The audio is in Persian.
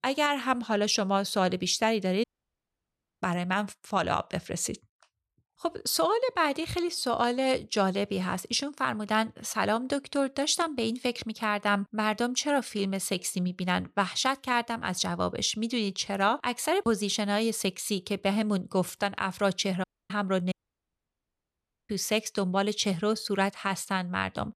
اگر هم حالا شما سوال بیشتری دارید برای من فالوآپ بفرستید خب سوال بعدی خیلی سوال جالبی هست ایشون فرمودن سلام دکتر داشتم به این فکر کردم مردم چرا فیلم سکسی بینن؟ وحشت کردم از جوابش میدونید چرا اکثر پوزیشن های سکسی که بهمون به گفتن افراد چهره هم رو تو سکس دنبال چهره و صورت هستن مردم